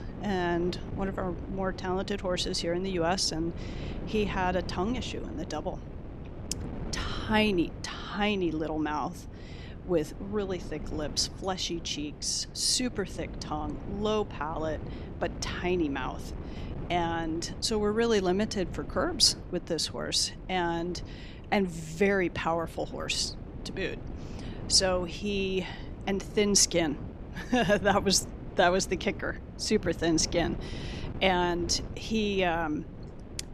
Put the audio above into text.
and one of our more talented horses here in the US. And he had a tongue issue in the double. Tiny, tiny little mouth with really thick lips, fleshy cheeks, super thick tongue, low palate, but tiny mouth and so we're really limited for curbs with this horse and and very powerful horse to boot so he and thin skin that was that was the kicker super thin skin and he um